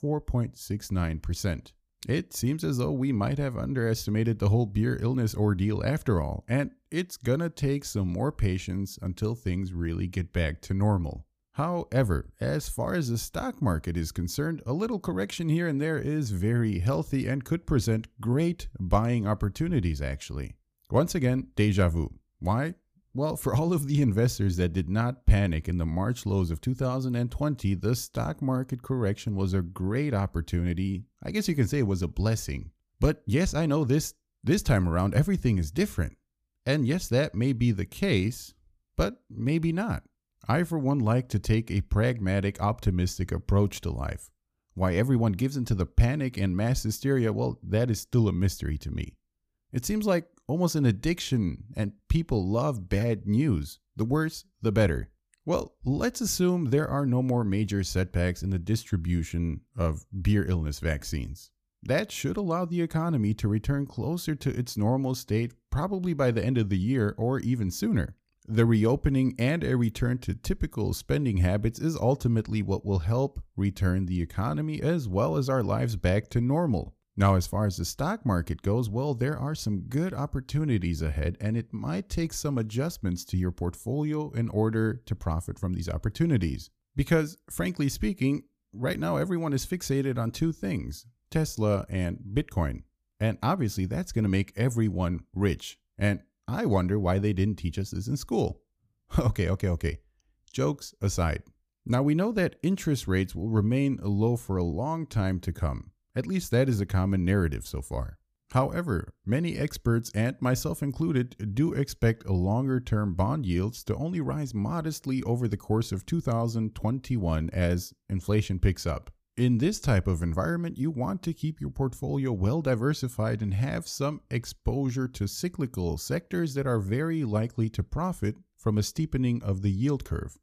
point six nine percent. It seems as though we might have underestimated the whole beer illness ordeal after all, and it's gonna take some more patience until things really get back to normal. However, as far as the stock market is concerned, a little correction here and there is very healthy and could present great buying opportunities actually. Once again, deja vu. Why? Well, for all of the investors that did not panic in the March lows of 2020, the stock market correction was a great opportunity. I guess you can say it was a blessing. But yes, I know this this time around everything is different. And yes, that may be the case, but maybe not. I, for one, like to take a pragmatic, optimistic approach to life. Why everyone gives into the panic and mass hysteria, well, that is still a mystery to me. It seems like almost an addiction, and people love bad news. The worse, the better. Well, let's assume there are no more major setbacks in the distribution of beer illness vaccines. That should allow the economy to return closer to its normal state probably by the end of the year or even sooner. The reopening and a return to typical spending habits is ultimately what will help return the economy as well as our lives back to normal. Now, as far as the stock market goes, well, there are some good opportunities ahead, and it might take some adjustments to your portfolio in order to profit from these opportunities. Because, frankly speaking, right now everyone is fixated on two things. Tesla and Bitcoin. And obviously, that's going to make everyone rich. And I wonder why they didn't teach us this in school. okay, okay, okay. Jokes aside. Now, we know that interest rates will remain low for a long time to come. At least that is a common narrative so far. However, many experts, and myself included, do expect longer term bond yields to only rise modestly over the course of 2021 as inflation picks up. In this type of environment, you want to keep your portfolio well diversified and have some exposure to cyclical sectors that are very likely to profit from a steepening of the yield curve.